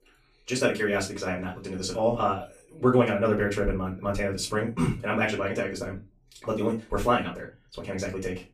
just out of curiosity cuz i have not looked into this at all uh we're going on another bear trip in Mon- montana this spring and i'm actually buying a tag this time but the only we're flying out there so i can't exactly take